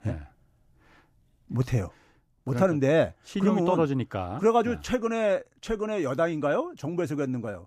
못 해요. 못하는데. 그러니까 신용이 떨어지니까. 그래가지고 네. 최근에, 최근에 여당인가요? 정부에서 그랬는가요?